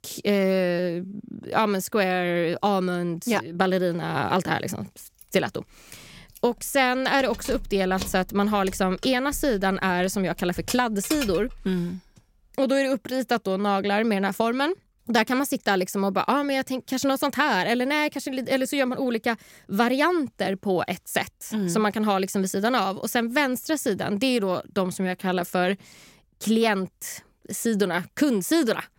eh, almond square, almond ja. ballerina, allt det här. Liksom, stiletto. Och Sen är det också uppdelat så att man har liksom, ena sidan är som jag kallar för kladdsidor. Mm. Och då är det uppritat då, naglar med den här formen. Och där kan man sitta liksom och bara... Ah, men jag tänkte, kanske något sånt här. Eller, Nej, kanske Eller så gör man olika varianter på ett sätt mm. som man kan ha liksom vid sidan av. Och sen Vänstra sidan det är då de som jag kallar för klientsidorna, kundsidorna.